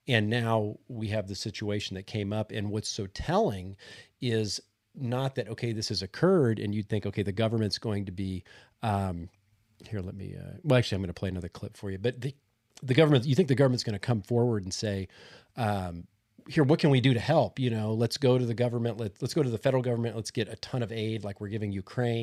And now we have the situation that came up. And what's so telling is not that, okay, this has occurred and you'd think, okay, the government's going to be um, here. Let me, uh, well, actually, I'm going to play another clip for you. But the, the government, you think the government's going to come forward and say, um, here, what can we do to help? You know, let's go to the government. Let us go to the federal government. Let's get a ton of aid, like we're giving